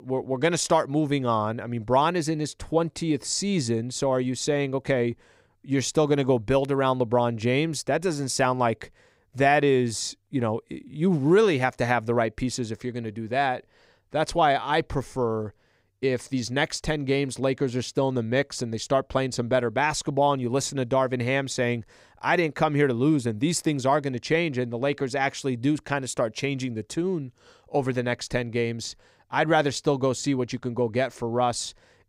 Um, we're, we're going to start moving on. i mean, bron is in his 20th season, so are you saying, okay, you're still going to go build around lebron james? that doesn't sound like that is, you know, you really have to have the right pieces if you're going to do that. that's why i prefer if these next 10 games, lakers are still in the mix and they start playing some better basketball and you listen to darvin ham saying, i didn't come here to lose and these things are going to change and the lakers actually do kind of start changing the tune over the next 10 games. I'd rather still go see what you can go get for Russ,